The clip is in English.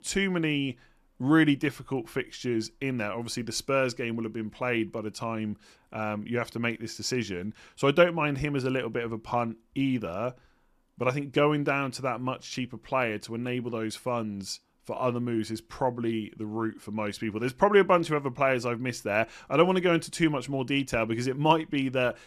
too many really difficult fixtures in there. Obviously, the Spurs game will have been played by the time um, you have to make this decision. So I don't mind him as a little bit of a punt either. But I think going down to that much cheaper player to enable those funds. For other moves, is probably the route for most people. There's probably a bunch of other players I've missed there. I don't want to go into too much more detail because it might be that